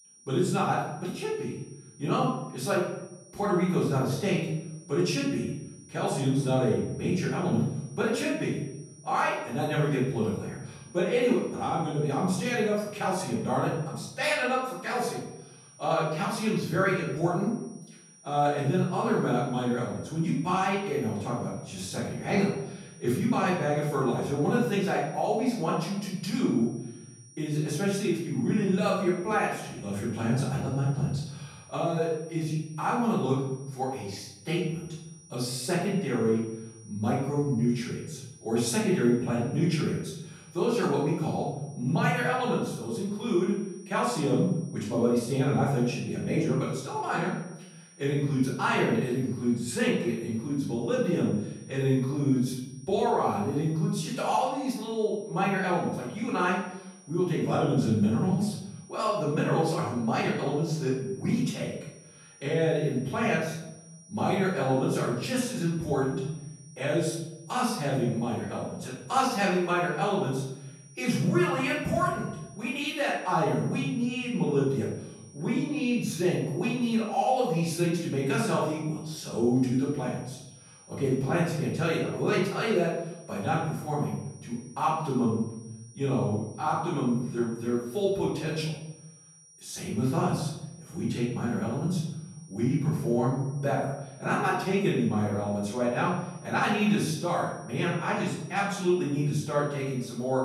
But it's not, but it should be. You know, it's like Puerto Rico is not a state, but it should be. Calcium is not a major element, but it should be. All right? And I never get political here. But anyway, but I'm going to be, I'm standing up for calcium, darn it. I'm standing up for calcium. Uh, calcium is very important uh, and then other ma- minor elements when you buy and i'll talk about it in just a second here hang on if you buy a bag of fertilizer one of the things i always want you to do is especially if you really love your plants do you love your plants i love my plants uh, is i want to look for a statement of secondary micronutrients or secondary plant nutrients those are what we call minor elements those include calcium which my buddy Stan and I think should be a major, but it's still a minor. It includes iron, it includes zinc, it includes molybdenum, it includes boron, it includes just all these little minor elements. Like you and I, we will take vitamins and minerals. Well, the minerals are the minor elements that we take. And in plants, minor elements are just as important as us having minor elements. And us having minor elements, is really important we need that iron we need molybdenum we need zinc we need all of these things to make us healthy well so do the plants okay the plants can't tell you that well they tell you that by not performing to optimum you know optimum their, their full potential same with us if we take minor elements we perform better and i'm not taking any minor elements right now and i need to start man i just absolutely need to start taking some more